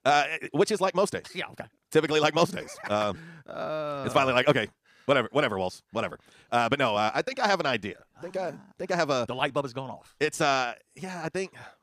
uh, which is like most days. yeah. Okay. Typically, like most days, um, uh, it's finally like okay, whatever, whatever, waltz, whatever. Uh, but no, uh, I think I have an idea. Think I think I have a. The light, bubble has gone off. It's uh, yeah. I think